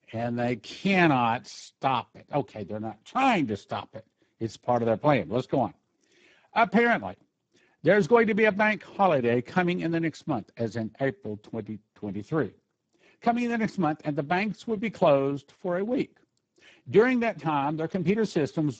and they cannot stop it. Okay, they're not trying to stop it, it's part of their plan. Let's go on. Apparently, there's going to be a bank holiday coming in the next month, as in April 2023. Coming in the next month, and the banks would be closed for a week during that time their computer systems